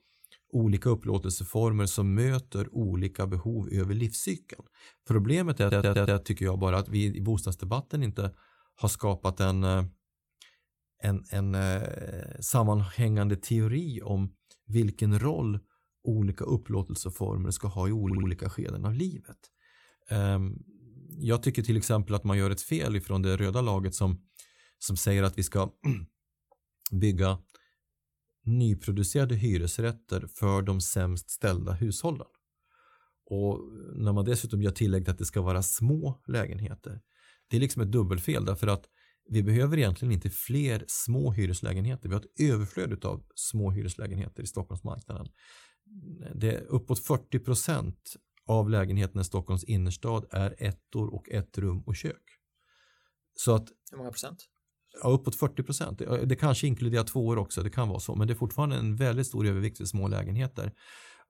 olika upplåtelseformer som möter olika behov över livscykeln. Problemet är, tycker jag, bara att vi i bostadsdebatten inte har skapat en, en, en sammanhängande teori om vilken roll olika upplåtelseformer ska ha i olika skeden av livet. Jag tycker till exempel att man gör ett fel ifrån det röda laget som, som säger att vi ska bygga nyproducerade hyresrätter för de sämst ställda hushållen. Och när man dessutom gör tilläggt att det ska vara små lägenheter. Det är liksom ett dubbelfel därför att vi behöver egentligen inte fler små hyreslägenheter. Vi har ett överflöd av små hyreslägenheter i Stockholmsmarknaden. Uppåt 40 procent av lägenheterna i Stockholms innerstad är ettor och ett rum och kök. Så att- Hur många procent? Ja, uppåt 40 procent. Det kanske inkluderar två år också. Det kan vara så. Men det är fortfarande en väldigt stor övervikt för små lägenheter.